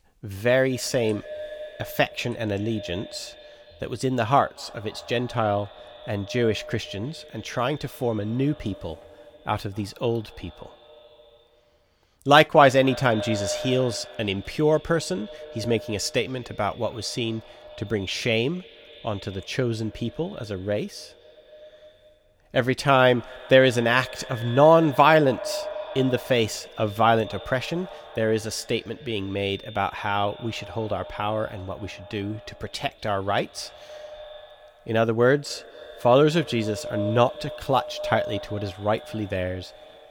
very same affection and allegiance that was in the hearts of its Gentile and Jewish Christians and trying to form a new people out of these old people. Likewise, any time Jesus heals an impure person, he's making a statement about what was seen to bring shame onto the chosen people as a race. Every time there is an act of non-violence in the face of violent oppression, there is a statement being made about how we should hold our power and what we should do to protect our rights. In other words, Followers of Jesus are not to clutch tightly to what is rightfully theirs,